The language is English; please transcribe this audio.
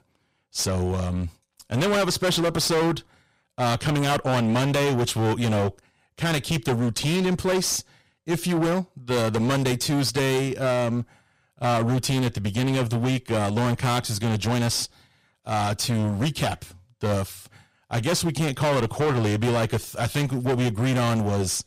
So, um, and then we'll have a special episode uh, coming out on Monday, which will you know kind of keep the routine in place, if you will, the the Monday Tuesday um, uh, routine at the beginning of the week. Uh, Lauren Cox is going to join us uh, to recap the. F- I guess we can't call it a quarterly. It'd be like a th- I think what we agreed on was.